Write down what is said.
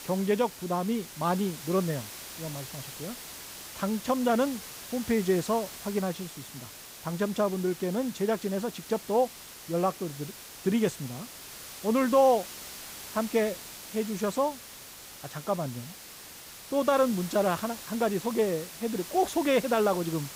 경제적 부담이 많이 늘었네요. 이런 말씀하셨고요. 당첨자는 홈페이지에서 확인하실 수 있습니다. 당첨자분들께는 제작진에서 직접 또 연락도 드리겠습니다. 오늘도 함께 해 주셔서, 아, 잠깐만요. 또 다른 문자를 한, 한 가지 소개해 드려, 꼭 소개해 달라고 지금.